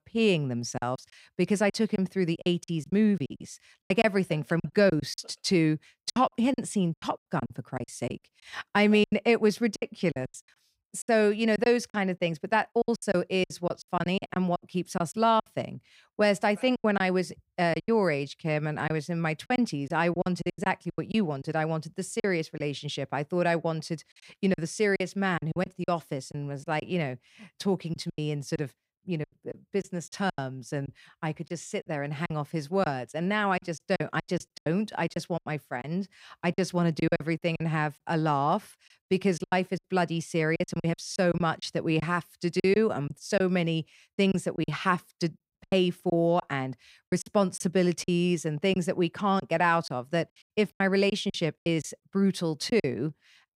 peeing themselves because I took him through the '80s movies, like everything from Ghost to Top. He hadn't seen Top Gun for Christ's sake. I mean, it was ridiculous. So, you know, those kind of things, but that also is what's funny and what keeps us laughing. Whereas I think when I was uh, your age, Kim, and I was in my 20s, I wanted exactly what you wanted. I wanted the serious relationship. I thought I wanted, you know, the serious man who went to the office and was like, you know, talking to me in sort of. You know, business terms, and I could just sit there and hang off his words. And now I just don't. I just don't. I just want my friend. I just want to do everything and have a laugh because life is bloody serious and we have so much that we have to do and so many things that we have to pay for and responsibilities and things that we can't get out of that if my relationship is brutal too